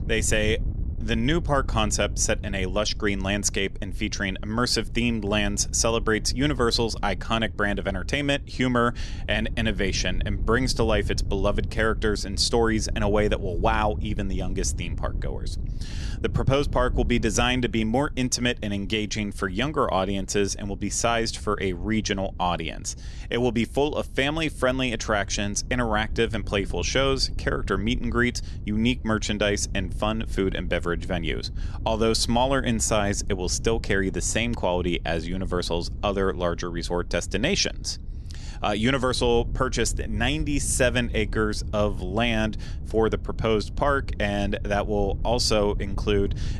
they say the new park concept, set in a lush green landscape and featuring immersive themed lands, celebrates Universal's iconic brand of entertainment, humor, and innovation, and brings to life its beloved characters and stories in a way that will wow even the youngest theme park goers. The proposed park will be designed to be more intimate and engaging for younger audiences and will be sized for a regional audience. It will be full of family friendly attractions, interactive and playful shows, character meet and greets, unique merchandise, and fun food and beverage. Venues. Although smaller in size, it will still carry the same quality as Universal's other larger resort destinations. Uh, Universal purchased 97 acres of land for the proposed park, and that will also include